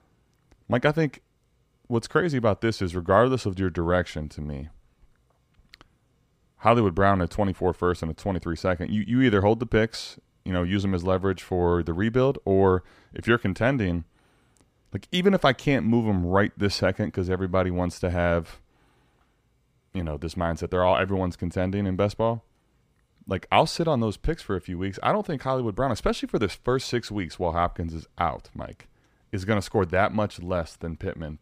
Like, I think what's crazy about this is, regardless of your direction to me, Hollywood Brown, at 24 first and a 23 second, you, you either hold the picks, you know, use them as leverage for the rebuild, or if you're contending, like, even if I can't move them right this second because everybody wants to have... You know, this mindset, they're all, everyone's contending in best ball. Like, I'll sit on those picks for a few weeks. I don't think Hollywood Brown, especially for this first six weeks while Hopkins is out, Mike, is going to score that much less than Pittman